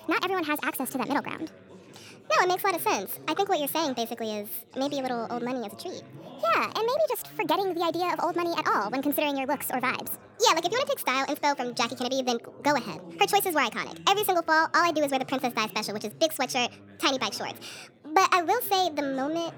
Not everyone has access to that middle ground. No, it makes a lot of sense. I think what you're saying basically is maybe a little old money as a treat. Yeah, and maybe just forgetting the idea of old money at all when considering your looks or vibes. Yeah, like if you want to take style and spell from Jackie Kennedy, then go ahead. Her choices were iconic. Every single fall, all I do is wear the Princess die special, which is big sweatshirt, tiny bike shorts. But I will say, the moment